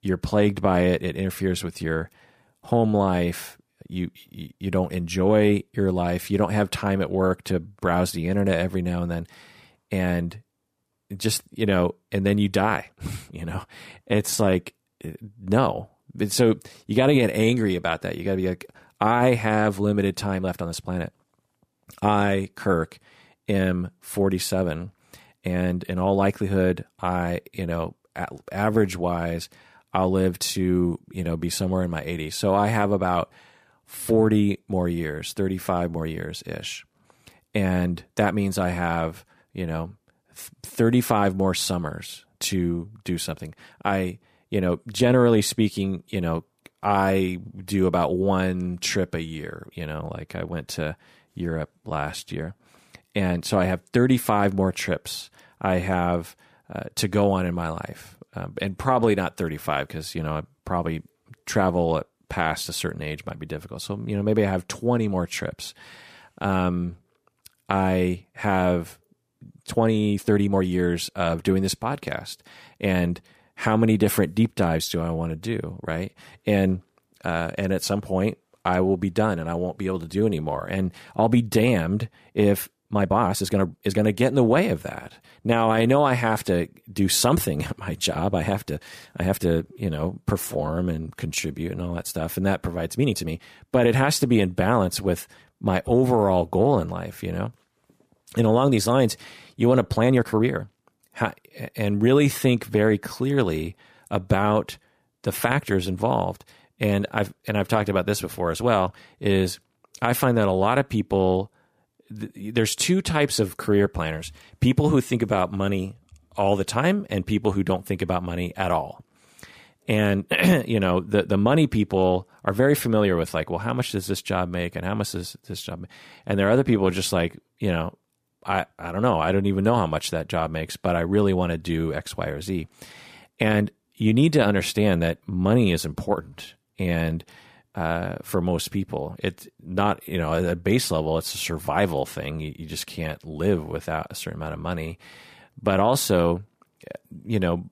you're plagued by it it interferes with your home life you you don't enjoy your life you don't have time at work to browse the internet every now and then and just you know and then you die you know it's like no and so you got to get angry about that you got to be like I have limited time left on this planet I, Kirk, am 47, and in all likelihood, I, you know, at average wise, I'll live to, you know, be somewhere in my 80s. So I have about 40 more years, 35 more years ish. And that means I have, you know, 35 more summers to do something. I, you know, generally speaking, you know, I do about one trip a year, you know. Like I went to Europe last year. And so I have 35 more trips I have uh, to go on in my life. Um, and probably not 35, because, you know, I probably travel past a certain age might be difficult. So, you know, maybe I have 20 more trips. Um, I have 20, 30 more years of doing this podcast. And how many different deep dives do I want to do, right? And uh, and at some point, I will be done, and I won't be able to do anymore. And I'll be damned if my boss is gonna is gonna get in the way of that. Now I know I have to do something at my job. I have to, I have to, you know, perform and contribute and all that stuff. And that provides meaning to me. But it has to be in balance with my overall goal in life. You know, and along these lines, you want to plan your career and really think very clearly about the factors involved and i've and I've talked about this before as well is I find that a lot of people th- there's two types of career planners people who think about money all the time and people who don't think about money at all and you know the the money people are very familiar with like well how much does this job make and how much does this job make and there are other people who are just like you know. I, I don't know, I don't even know how much that job makes, but I really want to do X, Y, or Z. And you need to understand that money is important. And uh, for most people, it's not, you know, at a base level, it's a survival thing. You, you just can't live without a certain amount of money. But also, you know,